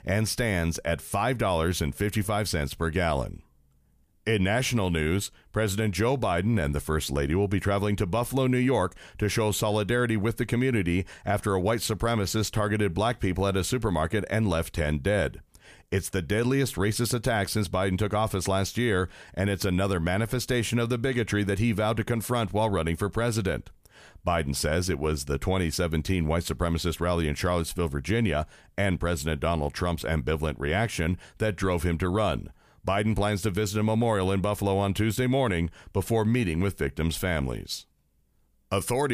and stands at $5.55 per gallon. In national news, President Joe Biden and the First Lady will be traveling to Buffalo, New York to show solidarity with the community after a white supremacist targeted black people at a supermarket and left 10 dead. It's the deadliest racist attack since Biden took office last year, and it's another manifestation of the bigotry that he vowed to confront while running for president. Biden says it was the 2017 white supremacist rally in Charlottesville, Virginia, and President Donald Trump's ambivalent reaction that drove him to run. Biden plans to visit a memorial in Buffalo on Tuesday morning before meeting with victims' families.